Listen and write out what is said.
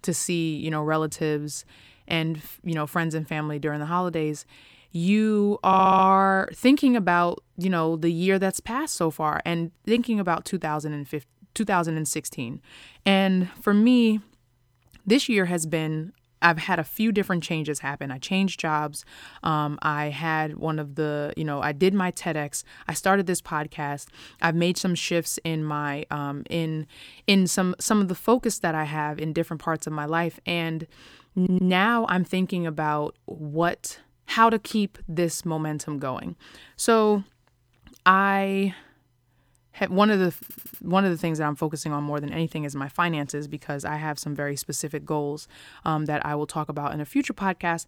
to see you know relatives and you know, friends and family during the holidays, you are thinking about you know the year that's passed so far and thinking about two thousand and five, two thousand and sixteen. And for me, this year has been—I've had a few different changes happen. I changed jobs. Um, I had one of the—you know—I did my TEDx. I started this podcast. I've made some shifts in my um, in in some some of the focus that I have in different parts of my life and. Now I'm thinking about what, how to keep this momentum going. So, I, one of the one of the things that I'm focusing on more than anything is my finances because I have some very specific goals um, that I will talk about in a future podcast.